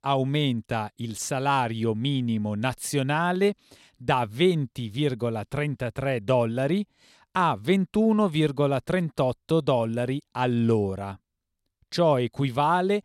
aumenta il salario minimo nazionale da 20,33 dollari a 21,38 dollari all'ora. Ciò equivale